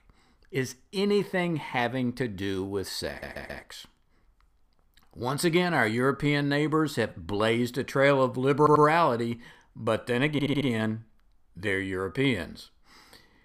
is anything having to do with sex. Once again, our European neighbors have blazed a trail of liberality, but then again, they're Europeans.